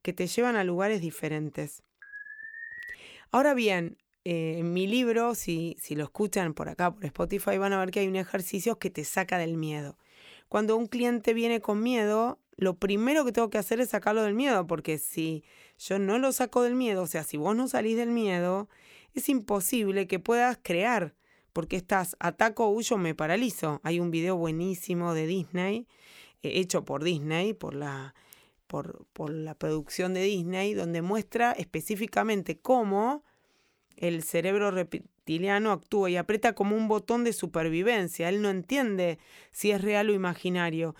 que te llevan a lugares diferentes. Ahora bien, en eh, mi libro, si, si lo escuchan por acá, por Spotify, van a ver que hay un ejercicio que te saca del miedo. Cuando un cliente viene con miedo, lo primero que tengo que hacer es sacarlo del miedo, porque si yo no lo saco del miedo, o sea, si vos no salís del miedo, es imposible que puedas crear, porque estás ataco, huyo, me paralizo. Hay un video buenísimo de Disney, hecho por Disney, por la. por, por la producción de Disney, donde muestra específicamente cómo el cerebro reptiliano actúa y aprieta como un botón de supervivencia. Él no entiende si es real o imaginario.